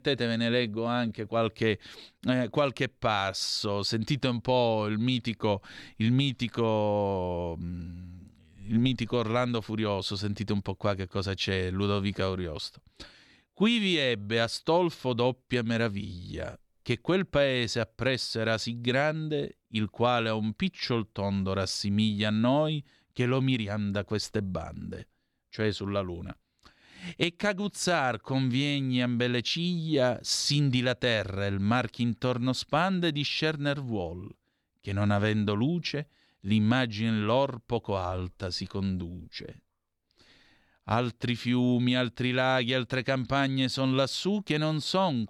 ve ne leggo anche qualche, eh, qualche passo sentite un po' il mitico il mitico il mitico Orlando furioso sentite un po' qua che cosa c'è Ludovico Ariosto. qui vi ebbe Astolfo doppia meraviglia che quel paese appresso era sì grande il quale a un picciol tondo rassimiglia a noi che lo miriam da queste bande, cioè sulla luna. E caguzzar con a belle ciglia sindi la terra e il marchi intorno spande di Scherner Wall, che non avendo luce, l'immagine lor poco alta si conduce. Altri fiumi, altri laghi, altre campagne son lassù che non son